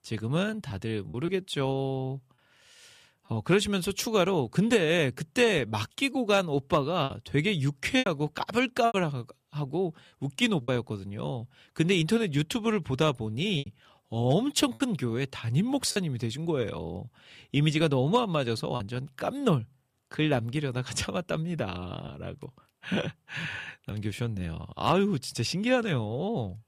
지금은 다들 모르겠죠 어 그러시면서 추가로 근데 그때 맡기고 간 오빠가 되게 유쾌하고 까불까불하고 웃긴 오빠였거든요 근데 인터넷 유튜브를 보다 보니 엄청 큰 교회 담임 목사님이 되신 거예요 이미지가 너무 안 맞아서 완전 깜놀 글 남기려다가 참았답니다라고 남겨주셨네요 아유 진짜 신기하네요